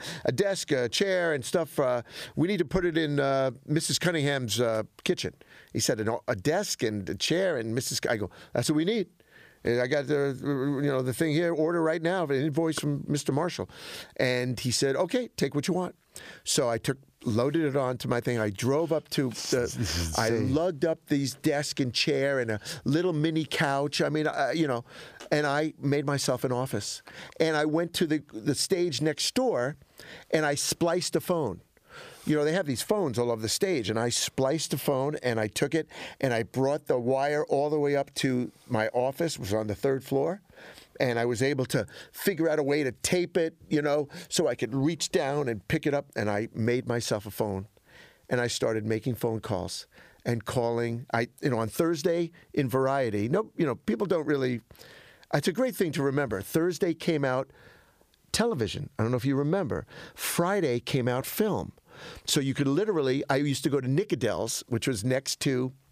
a desk, a chair, and stuff. Uh, we need to put it in uh, Mrs Cunningham's uh, kitchen." He said, "A desk and a chair, and Mrs." I go, "That's what we need." I got the you know the thing here. Order right now. An invoice from Mister Marshall, and he said, "Okay, take what you want." So I took loaded it onto my thing i drove up to the, i lugged up these desk and chair and a little mini couch i mean uh, you know and i made myself an office and i went to the, the stage next door and i spliced a phone you know they have these phones all over the stage and i spliced a phone and i took it and i brought the wire all the way up to my office which was on the third floor and I was able to figure out a way to tape it, you know, so I could reach down and pick it up. And I made myself a phone and I started making phone calls and calling. I, you know, on Thursday in variety. No, you know, people don't really. It's a great thing to remember. Thursday came out television. I don't know if you remember. Friday came out film. So you could literally, I used to go to Nicodel's, which was next to